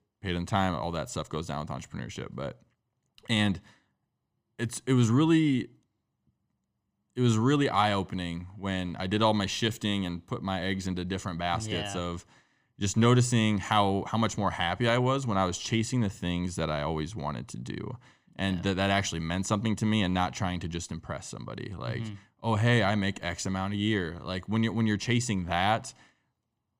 paid in time. all that stuff goes down with entrepreneurship but and it's it was really it was really eye opening when I did all my shifting and put my eggs into different baskets yeah. of just noticing how how much more happy I was when I was chasing the things that I always wanted to do. And yeah. that, that actually meant something to me and not trying to just impress somebody. Like, mm-hmm. oh hey, I make X amount a year. Like when you're when you're chasing that,